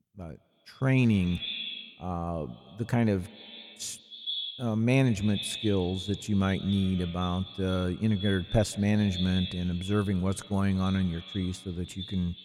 uh, training, uh, the kind of uh, management skills that you might need about uh, integrated pest management and observing what's going on in your trees so that you can